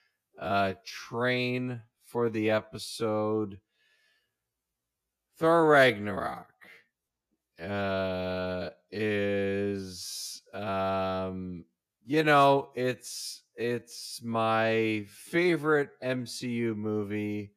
train for the episode thor ragnarok uh is um you know it's it's my favorite mcu movie